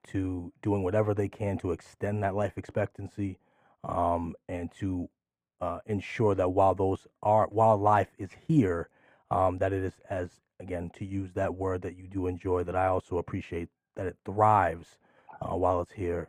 to doing whatever they can to extend that life expectancy, um, and to uh, ensure that while those are while life is here, um, that it is as again to use that word that you do enjoy that I also appreciate that it thrives uh, while it's here.